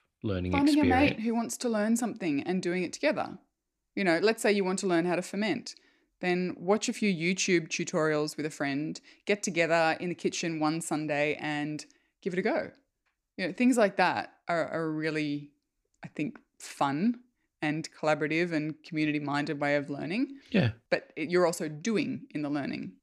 learning Finding experience. Finding a mate who wants to learn something and doing it together. You know, let's say you want to learn how to ferment. Then watch a few YouTube tutorials with a friend, get together in the kitchen one Sunday and give it a go. You know, things like that are, are really, I think, fun. And collaborative and community minded way of learning. Yeah. But you're also doing in the learning,